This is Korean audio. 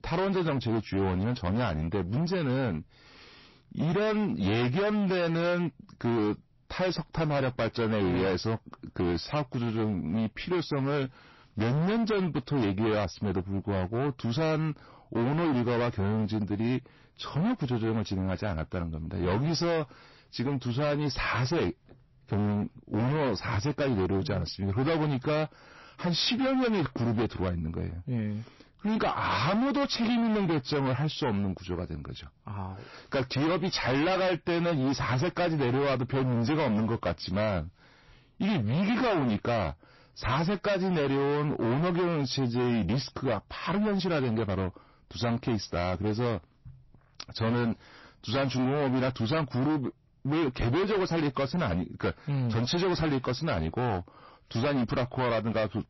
탈원전 정책의 주요 원인은 전혀 아닌데 문제는 이런 예견되는 그탈 석탄 화력 발전에 의해서 그 사업 구조정이 필요성을 몇년 전부터 얘기해 왔음에도 불구하고 두산 오노 일가와 경영진들이 전혀 구조정을 조 진행하지 않았다는 겁니다. 여기서 지금 두산이 4세 경영, 오노 4세까지 내려오지 않았습니까? 그러다 보니까 한 10여 명의 그룹에 들어와 있는 거예요. 네. 그러니까 아무도 책임있는 결정을 할수 없는 구조가 된 거죠. 그러니까 기업이 잘 나갈 때는 이 4세까지 내려와도 별 문제가 없는 것 같지만 이게 위기가 오니까 4세까지 내려온 오너 경영체제의 리스크가 바로 현실화된 게 바로 두산 케이스다. 그래서 저는 두산 중공업이나 두산 그룹을 개별적으로 살릴 것은 아니, 그니까 음. 전체적으로 살릴 것은 아니고 두산 인프라코어라든가